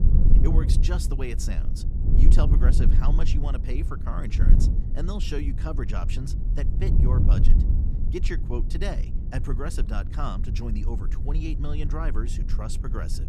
It works just the way it sounds. You tell Progressive how much you want to pay for car insurance, and they'll show you coverage options that fit your budget. Get your quote today at progressive.com to join the over 28 million drivers who trust